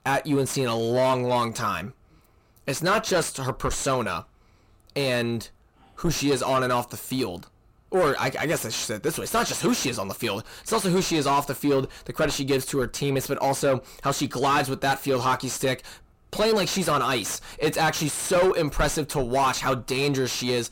at UNC in a long, long time. It's not just her persona and who she is on and off the field, or I, I guess I should say it this way: it's not just who she is on the field; it's also who she is off the field. The credit she gives to her teammates, but also how she glides with that field hockey stick, playing like she's on ice. It's actually so impressive to watch how dangerous she is